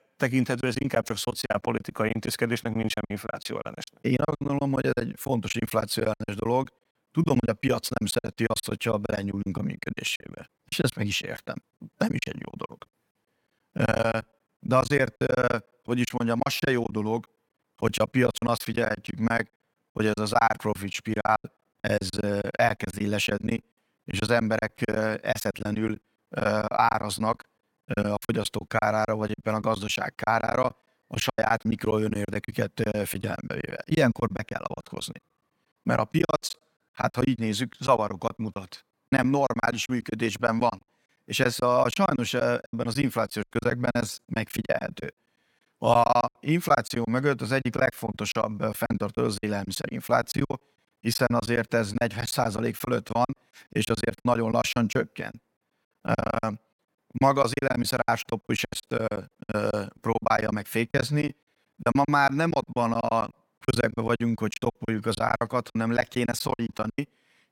tekinthető ez inkább csak szociálpolitikai intézkedésnek, nincs sem infláció ellenes. Én azt gondolom, hogy ez egy fontos infláció ellenes dolog. Tudom, hogy a piac nem szereti azt, hogyha belenyúlunk a működésébe. És ezt meg is értem. Nem is egy jó dolog. De azért, hogy is mondjam, az se jó dolog, hogyha a piacon azt figyelhetjük meg, hogy ez az árprofit spirál, ez elkezd illesedni, és az emberek eszetlenül áraznak, a fogyasztók kárára, vagy éppen a gazdaság kárára, a saját mikroönőrdeküket figyelmevővel. Ilyenkor be kell avatkozni. Mert a piac, hát ha így nézzük, zavarokat mutat. Nem normális működésben van. És ez a sajnos ebben az inflációs közegben ez megfigyelhető. A infláció mögött az egyik legfontosabb fenntartó az élelmiszer infláció, hiszen azért ez 40% fölött van, és azért nagyon lassan csökken maga az élelmiszer ástopp is ezt ö, ö, próbálja megfékezni, de ma már nem ott van a közegben vagyunk, hogy stoppoljuk az árakat, hanem le kéne szorítani,